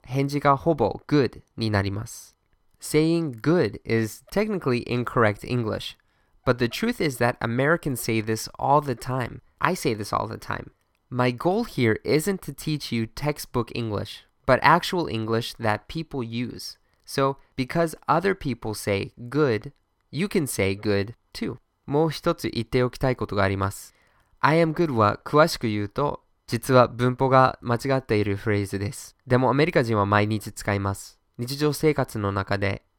返事がほぼ good になります。Saying good is technically incorrect English. But the truth is that Americans say this all the time. I say this all the time. My goal here isn't to teach you textbook English, but actual English that people use. So, because other people say good, you can say good too. もう一つ言っておきたいことがあります。I am good は詳しく言うと、実は文法が間違っているフレーズです。でもアメリカ人は毎日使います。日常生活の中で